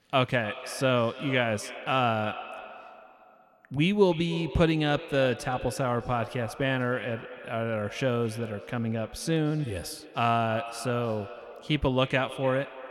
okay so you guys uh we will be putting up the Tapel Sour podcast banner at, at our shows that are coming up soon yes uh so keep a lookout for it